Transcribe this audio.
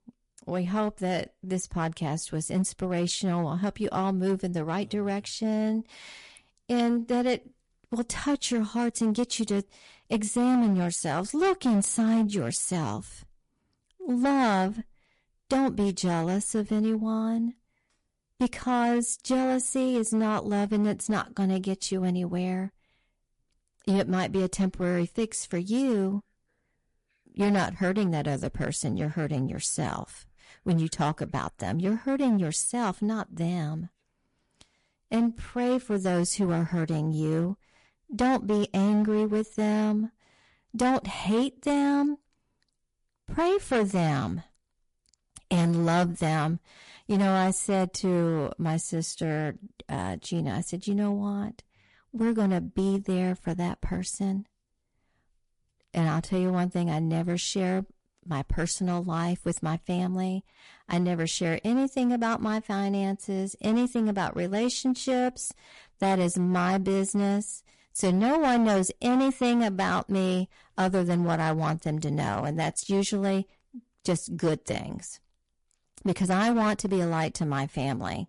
we hope that this podcast was inspirational. We'll help you all move in the right uh-huh. direction. And that it will touch your hearts and get you to examine yourselves. Look inside yourself. Love. Don't be jealous of anyone because jealousy is not love and it's not going to get you anywhere. It might be a temporary fix for you. You're not hurting that other person. You're hurting yourself when you talk about them, you're hurting yourself, not them. And pray for those who are hurting you. Don't be angry with them. Don't hate them. Pray for them and love them. You know, I said to my sister, uh, Gina, I said, you know what? We're going to be there for that person. And I'll tell you one thing, I never share. My personal life with my family. I never share anything about my finances, anything about relationships. That is my business. So, no one knows anything about me other than what I want them to know. And that's usually just good things because I want to be a light to my family.